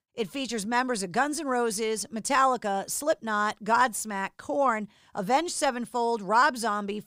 It features members of Guns N' Roses, Metallica, Slipknot, Godsmack, Korn, Avenged Sevenfold, Rob Zombie,